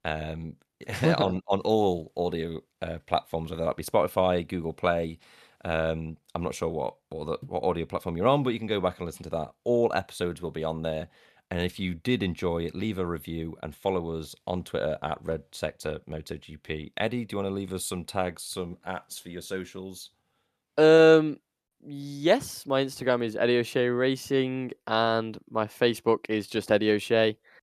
um, on on all audio uh, platforms, whether that be Spotify, Google Play, um, I'm not sure what, or the, what audio platform you're on, but you can go back and listen to that. All episodes will be on there. And if you did enjoy it, leave a review and follow us on Twitter at Red Sector MotoGP. Eddie, do you want to leave us some tags, some ads for your socials? Um, yes. My Instagram is Eddie O'Shea Racing, and my Facebook is just Eddie O'Shea.